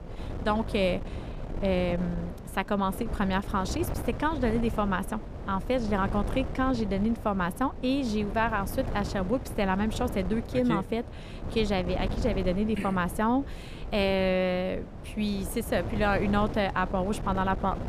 Donc euh, euh, ça a commencé première franchise, puis c'était quand je donnais des formations. En fait, je l'ai rencontré quand j'ai donné une formation et j'ai ouvert ensuite à Sherbrooke, puis c'était la même chose, c'était deux kim okay. en fait que j'avais à qui j'avais donné des formations. euh, puis c'est ça, puis là, une autre à Port-Rouge pendant la